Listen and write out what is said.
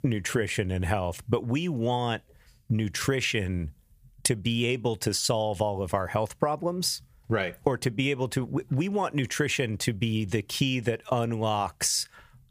nutrition and health. But we want nutrition to be able to solve all of our health problems. Right or to be able to, we want nutrition to be the key that unlocks